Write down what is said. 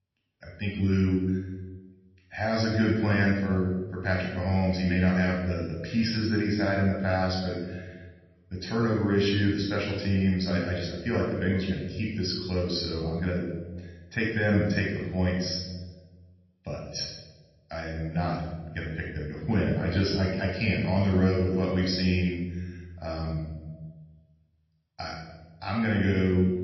i think lou has a good plan for for patrick mahomes he may not have the the pieces that he's had in the past but the turnover issue the special teams I, I just i feel like the bengals are going to keep this close so i'm going to take them and take the points but i am not going to pick them to win i just I, I can't on the road with what we've seen um i i'm going to go